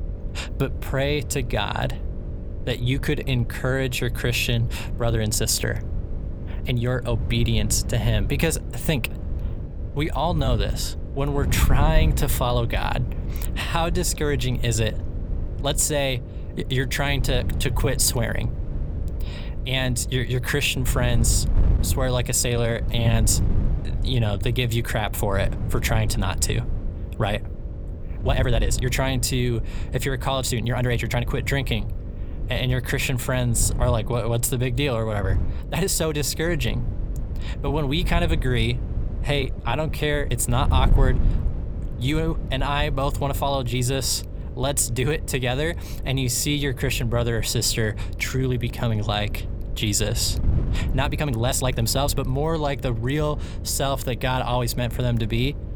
but pray to God that you could encourage your Christian brother and sister and your obedience to him. Because think, we all know this. When we're trying to follow God, how discouraging is it? Let's say you're trying to, to quit swearing. And your, your Christian friends swear like a sailor and, you know, they give you crap for it, for trying to not to, right? Whatever that is, you're trying to, if you're a college student, you're underage, you're trying to quit drinking. And your Christian friends are like, what, what's the big deal or whatever. That is so discouraging. But when we kind of agree, hey, I don't care. It's not awkward. You and I both want to follow Jesus. Let's do it together. And you see your Christian brother or sister truly becoming like Jesus, not becoming less like themselves, but more like the real self that God always meant for them to be.